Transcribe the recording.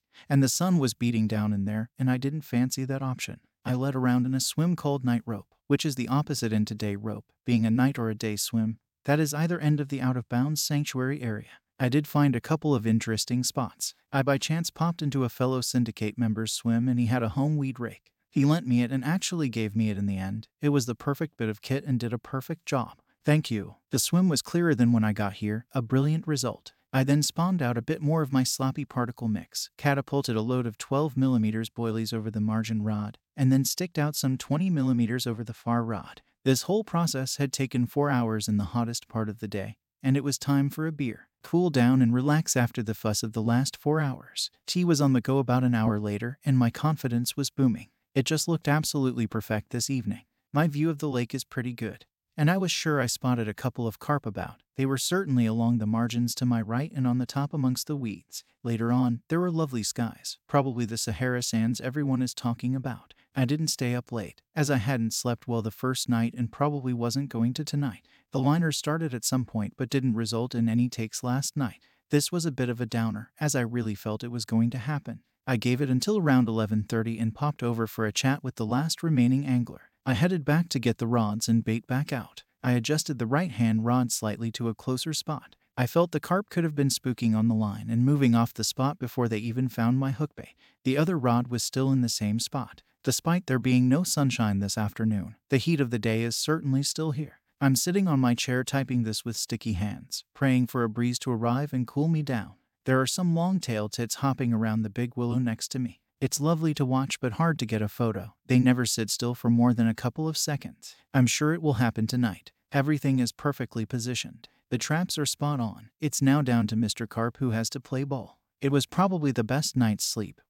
and the sun was beating down in there, and I didn't fancy that option. I led around in a swim called night rope, which is the opposite end to day rope, being a night or a day swim, that is either end of the out of bounds sanctuary area. I did find a couple of interesting spots. I by chance popped into a fellow syndicate member's swim and he had a home weed rake. He lent me it and actually gave me it in the end. It was the perfect bit of kit and did a perfect job. Thank you. The swim was clearer than when I got here, a brilliant result. I then spawned out a bit more of my sloppy particle mix, catapulted a load of 12mm boilies over the margin rod, and then sticked out some 20mm over the far rod. This whole process had taken 4 hours in the hottest part of the day. And it was time for a beer. Cool down and relax after the fuss of the last four hours. Tea was on the go about an hour later, and my confidence was booming. It just looked absolutely perfect this evening. My view of the lake is pretty good. And I was sure I spotted a couple of carp about. They were certainly along the margins to my right and on the top amongst the weeds. Later on, there were lovely skies, probably the Sahara sands everyone is talking about. I didn't stay up late as I hadn't slept well the first night and probably wasn't going to tonight. The liner started at some point but didn't result in any takes last night. This was a bit of a downer as I really felt it was going to happen. I gave it until around 11:30 and popped over for a chat with the last remaining angler. I headed back to get the rods and bait back out. I adjusted the right-hand rod slightly to a closer spot. I felt the carp could have been spooking on the line and moving off the spot before they even found my hook bait. The other rod was still in the same spot. Despite there being no sunshine this afternoon, the heat of the day is certainly still here. I'm sitting on my chair, typing this with sticky hands, praying for a breeze to arrive and cool me down. There are some long-tailed tits hopping around the big willow next to me. It's lovely to watch, but hard to get a photo. They never sit still for more than a couple of seconds. I'm sure it will happen tonight. Everything is perfectly positioned. The traps are spot on. It's now down to Mr. Carp who has to play ball. It was probably the best night's sleep,